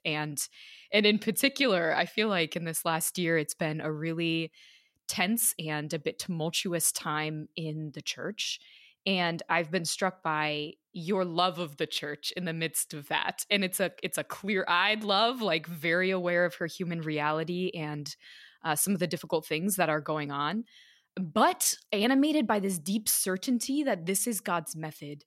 and and in particular, I feel like in this last year it's been a really tense and a bit tumultuous time in the church. And I've been struck by your love of the church in the midst of that. And it's a it's a clear eyed love, like very aware of her human reality and uh, some of the difficult things that are going on. But animated by this deep certainty that this is God's method